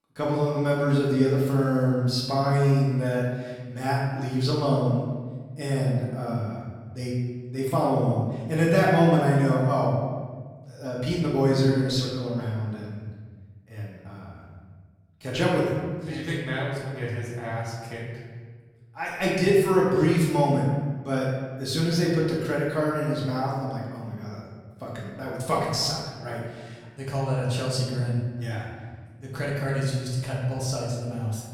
a couple of the members of the other firm spying that Matt leaves alone and uh, they. They follow him, and at that moment, I knew, oh, uh, Pete and the boys are going to circle around and and uh, catch up with him. Did and you th- think Matt was going to get his ass kicked? I I did for a brief moment, but as soon as they put the credit card in his mouth, I'm like, oh my god, that fucking, that would fucking suck, right? They call that a Chelsea grin. Yeah, the credit card is used to cut both sides of the mouth.